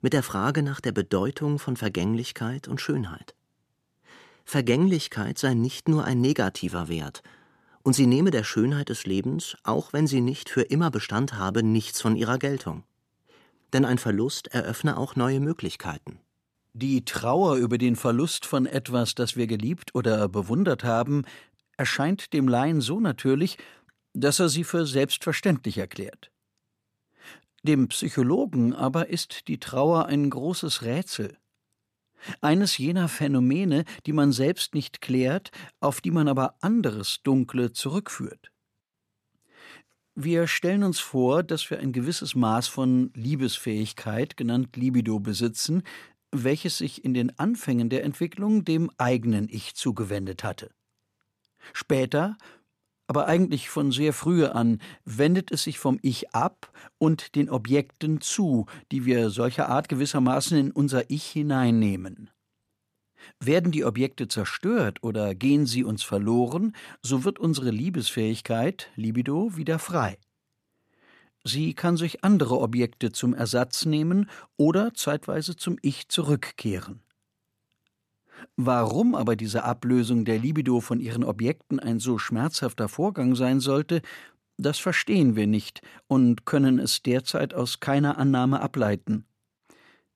mit der Frage nach der Bedeutung von Vergänglichkeit und Schönheit. Vergänglichkeit sei nicht nur ein negativer Wert, und sie nehme der Schönheit des Lebens, auch wenn sie nicht für immer Bestand habe, nichts von ihrer Geltung. Denn ein Verlust eröffne auch neue Möglichkeiten. Die Trauer über den Verlust von etwas, das wir geliebt oder bewundert haben, erscheint dem Laien so natürlich, dass er sie für selbstverständlich erklärt. Dem Psychologen aber ist die Trauer ein großes Rätsel, eines jener Phänomene, die man selbst nicht klärt, auf die man aber anderes Dunkle zurückführt. Wir stellen uns vor, dass wir ein gewisses Maß von Liebesfähigkeit, genannt Libido, besitzen, welches sich in den Anfängen der Entwicklung dem eigenen Ich zugewendet hatte. Später aber eigentlich von sehr frühe an wendet es sich vom Ich ab und den Objekten zu, die wir solcher Art gewissermaßen in unser Ich hineinnehmen. Werden die Objekte zerstört oder gehen sie uns verloren, so wird unsere Liebesfähigkeit, Libido, wieder frei. Sie kann sich andere Objekte zum Ersatz nehmen oder zeitweise zum Ich zurückkehren. Warum aber diese Ablösung der Libido von ihren Objekten ein so schmerzhafter Vorgang sein sollte, das verstehen wir nicht und können es derzeit aus keiner Annahme ableiten.